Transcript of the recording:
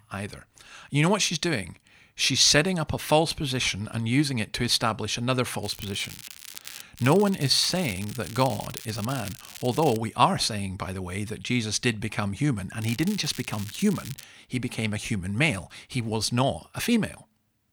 either you know what she's doing? She's setting up a false position and using it to establish another false position. No one is saying that God is a man, although we are saying, by the way, that Jesus did become human, and he didn't just become human, he became a human male. He was not a female.